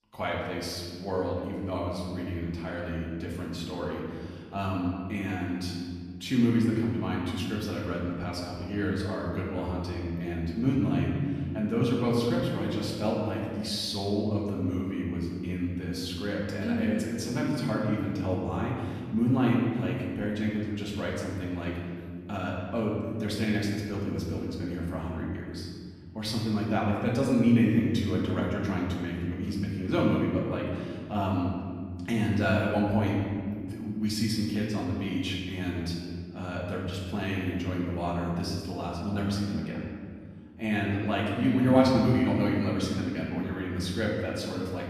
quiet place world even though i was reading an entirely different story um, and two movies that come to mind two scripts that i've read in the past couple of years are *Goodwill hunting and moonlight and those are both scripts where i just felt like the soul of the movie was in this script and mm-hmm. it's, it's sometimes it's hard to even tell why moonlight like barry jenkins would just write something like uh, oh they're standing next to this building this building's been here for a 100 years or something like that like that doesn't mean anything to a director trying to make the movie he's making his own movie but like um and uh, at one point th- we see some kids on the beach and uh, they're just playing and enjoying the water. This is the last, we'll never see them again. And like you, mm. when you're watching the movie, you don't know you'll never see them again. But when you're reading the script, that sort of